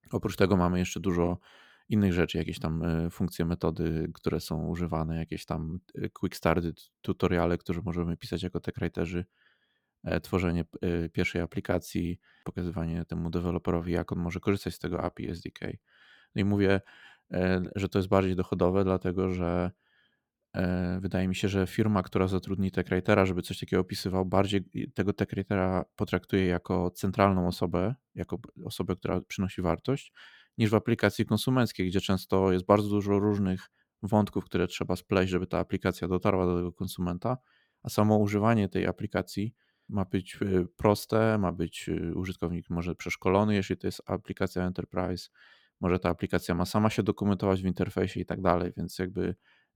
oprócz tego mamy jeszcze dużo innych rzeczy jakieś tam funkcje metody które są używane jakieś tam quick starty, tutoriale które możemy pisać jako te krajterzy tworzenie pierwszej aplikacji pokazywanie temu deweloperowi jak on może korzystać z tego API SDK No i mówię że to jest bardziej dochodowe dlatego że Wydaje mi się, że firma, która zatrudni te kreatora, żeby coś takiego opisywał, bardziej tego kreatora potraktuje jako centralną osobę, jako osobę, która przynosi wartość, niż w aplikacji konsumenckiej, gdzie często jest bardzo dużo różnych wątków, które trzeba spleść, żeby ta aplikacja dotarła do tego konsumenta, a samo używanie tej aplikacji ma być proste, ma być użytkownik może przeszkolony, jeśli to jest aplikacja Enterprise, może ta aplikacja ma sama się dokumentować w interfejsie i tak dalej, więc jakby.